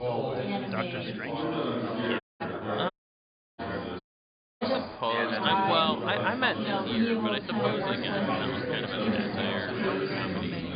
dr Strangelove yeah um, I oh, suppose. Yeah, I, well, I, I meant this year, but I suppose, I guess that one's kind of a satire comedy